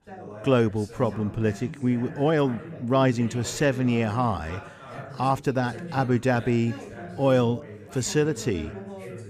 global problem. Politic, we oil rising to a seven-year high after that Abu Dhabi oil facility